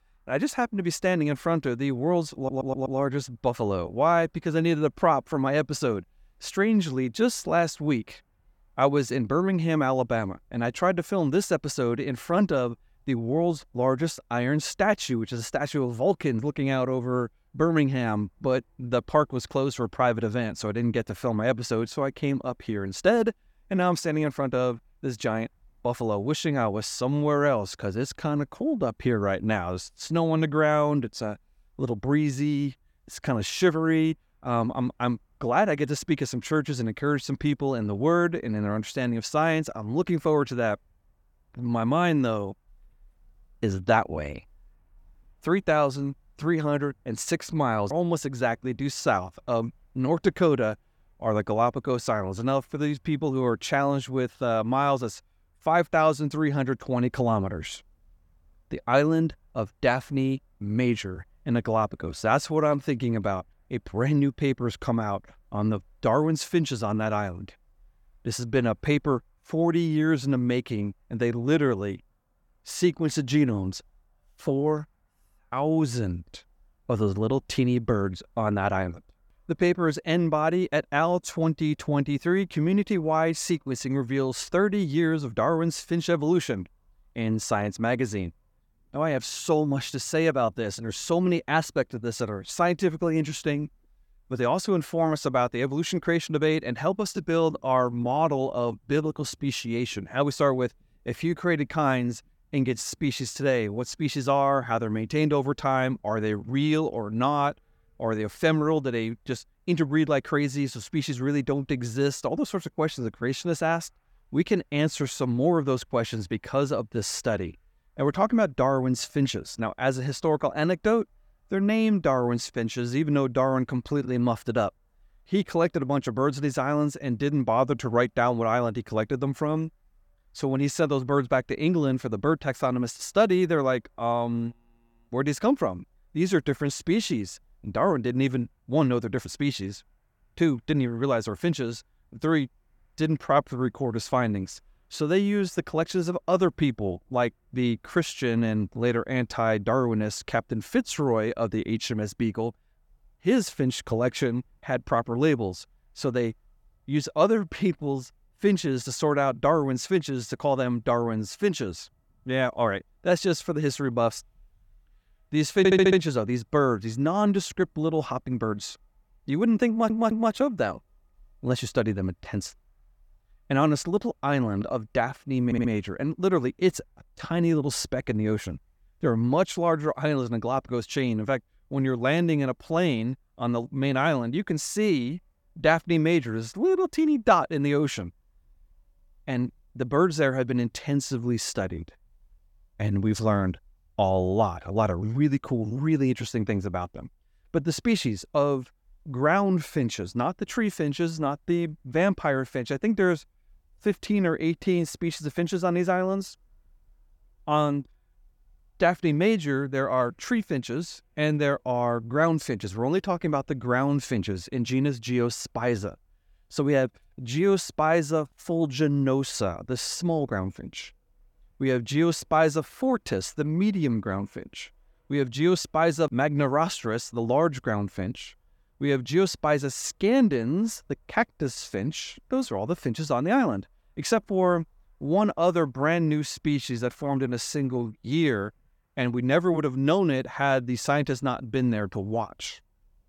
I just happened to be standing in front of the world's largest buffalo. Why? Because I needed a prop for my episode. Strangely, just last week, I was in Birmingham, Alabama, and I tried to film this episode in front of the world's largest iron statue, which is a statue of Vulcan looking out over. Birmingham, but the park was closed for a private event, so I didn't get to film my episode. So I came up here instead, and now I'm standing in front of this giant buffalo, wishing I was somewhere else because it's kind of cold up here right now. There's snow on the ground. It's a little breezy. It's kind of shivery. Um, I'm I'm glad I get to speak at some churches and encourage some people in the Word and in their understanding of science. I'm looking forward to that. In my mind, though, is that way. Three thousand. 306 miles almost exactly due south of north dakota are the galapagos islands enough for these people who are challenged with uh, miles as 5320 kilometers the island of daphne major in the galapagos that's what i'm thinking about a brand new paper has come out on the darwin's finches on that island this has been a paper 40 years in the making and they literally sequence the genomes for Thousand of those little teeny birds on that island. The paper is NBody body at Al twenty twenty three. Community wide sequencing reveals thirty years of Darwin's finch evolution in Science magazine. Now I have so much to say about this, and there's so many aspects of this that are scientifically interesting, but they also inform us about the evolution creation debate and help us to build our model of biblical speciation. How we start with a few created kinds and get species today what species are how they're maintained over time are they real or not are they ephemeral do they just interbreed like crazy so species really don't exist all those sorts of questions that creationists ask we can answer some more of those questions because of this study and we're talking about darwin's finches now as a historical anecdote they're named darwin's finches even though darwin completely muffed it up he collected a bunch of birds on these islands and didn't bother to write down what island he collected them from so, when he sent those birds back to England for the bird taxonomist to study, they're like, um, where'd these come from? These are different species. And Darwin didn't even, one, know they're different species. Two, didn't even realize they're finches. Three, didn't properly record his findings. So, they used the collections of other people, like the Christian and later anti Darwinist Captain Fitzroy of the HMS Beagle. His finch collection had proper labels. So, they used other people's. Finches to sort out Darwin's finches to call them Darwin's finches. Yeah, all right. That's just for the history buffs. These finches are these birds, these nondescript little hopping birds. You wouldn't think much of them unless you study them intensely. And on this little island of Daphne Major, and literally it's a tiny little speck in the ocean, there are much larger islands in the Galapagos chain. In fact, when you're landing in a plane on the main island, you can see Daphne Major, this little teeny dot in the ocean. And the birds there have been intensively studied. And we've learned a lot, a lot of really cool, really interesting things about them. But the species of ground finches, not the tree finches, not the vampire finch, I think there's 15 or 18 species of finches on these islands. On Daphne Major, there are tree finches and there are ground finches. We're only talking about the ground finches in genus Geospiza so we have geospiza fulginosa the small ground finch we have geospiza fortis the medium ground finch we have geospiza magnirostris the large ground finch we have geospiza scandens the cactus finch those are all the finches on the island except for one other brand new species that formed in a single year and we never would have known it had the scientists not been there to watch